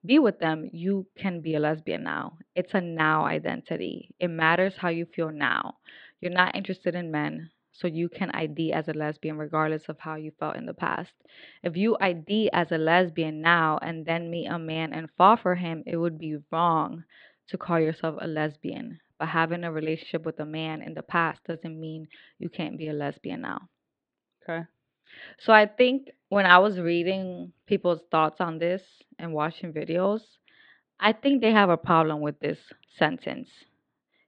be with them, you can be a lesbian now. It's a now identity, it matters how you feel now. You're not interested in men. So, you can ID as a lesbian regardless of how you felt in the past. If you ID as a lesbian now and then meet a man and fall for him, it would be wrong to call yourself a lesbian. But having a relationship with a man in the past doesn't mean you can't be a lesbian now. Okay. So, I think when I was reading people's thoughts on this and watching videos, I think they have a problem with this sentence.